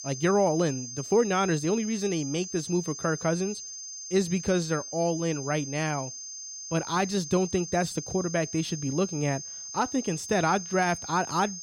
like, you're all in. The 49ers, the only reason they make this move for Kirk Cousins is because they're all in right now. But I just don't think that's the quarterback they should be looking at. I think instead I'd draft I'd, – I'd